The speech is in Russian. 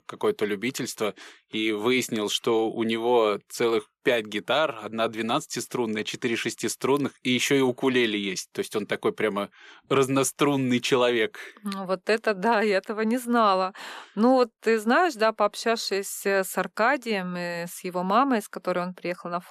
какое-то любительство, и выяснил, что у него целых пять гитар, одна двенадцатиструнная, четыре шестиструнных, и еще и укулеле есть. То есть он такой прямо разнострунный человек. Ну, вот это да, я этого не знала. Ну вот ты знаешь, да, пообщавшись с Аркадием, и с его мамой, с которой он приехал на